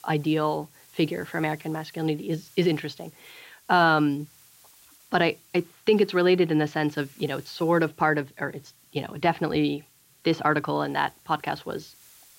ideal figure for American masculinity is, is interesting um but i i think it's related in the sense of you know it's sort of part of or it's you know definitely this article and that podcast was